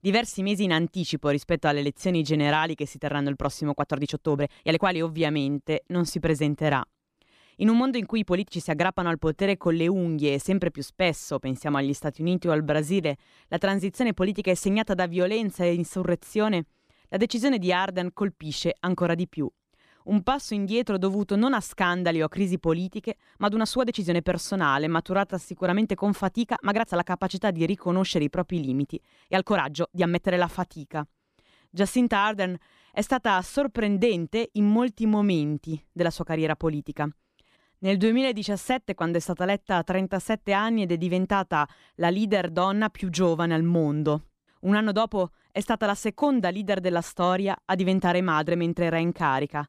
diversi mesi in anticipo rispetto alle elezioni generali che si terranno il prossimo 14 ottobre e alle quali ovviamente non si presenterà. In un mondo in cui i politici si aggrappano al potere con le unghie e sempre più spesso, pensiamo agli Stati Uniti o al Brasile, la transizione politica è segnata da violenza e insurrezione. La decisione di Arden colpisce ancora di più. Un passo indietro dovuto non a scandali o a crisi politiche, ma ad una sua decisione personale, maturata sicuramente con fatica, ma grazie alla capacità di riconoscere i propri limiti e al coraggio di ammettere la fatica. Jacinta Arden è stata sorprendente in molti momenti della sua carriera politica. Nel 2017, quando è stata eletta a 37 anni ed è diventata la leader donna più giovane al mondo. Un anno dopo è stata la seconda leader della storia a diventare madre mentre era in carica,